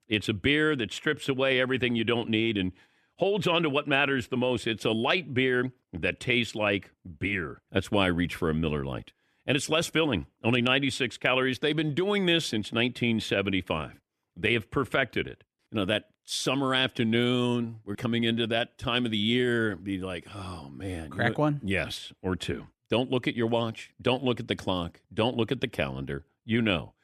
it's a beer that strips away everything you don't need and holds on to what matters the most it's a light beer that tastes like beer that's why i reach for a miller light and it's less filling only 96 calories they've been doing this since 1975 they have perfected it you know that summer afternoon. We're coming into that time of the year. Be like, oh man, crack look, one, yes or two. Don't look at your watch. Don't look at the clock. Don't look at the calendar. You know